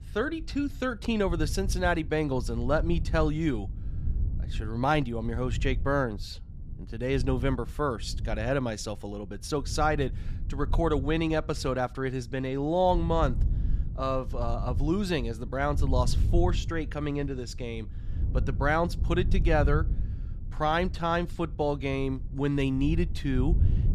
32-13 over the Cincinnati Bengals and let me tell you, I should remind you, I'm your host Jake Burns, and today is November 1st. Got ahead of myself a little bit. So excited to record a winning episode after it has been a long month of uh, of losing as the Browns have lost four straight coming into this game. But the Browns put it together, prime time football game when they needed to,